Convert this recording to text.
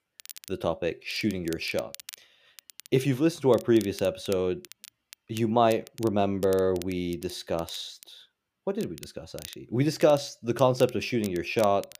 the topic shooting your shot. If you've listened to our previous episode, you might remember we discussed. What did we discuss, actually? We discussed the concept of shooting your shot